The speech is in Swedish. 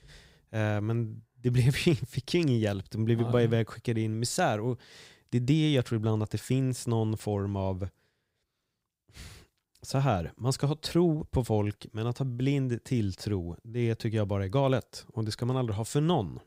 men det blev Vi fick ingen hjälp, de blev vi bara iväg skickade in misär. Och det är det jag tror ibland att det finns någon form av, så här, man ska ha tro på folk, men att ha blind tilltro, det tycker jag bara är galet. Och det ska man aldrig ha för någon.